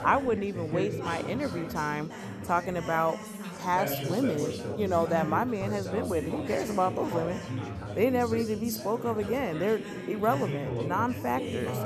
I wouldn't even waste my interview time talking about past women, you know, that my man has been with. Who cares about those women? They never need to be spoke of again. They're irrelevant, non-factors,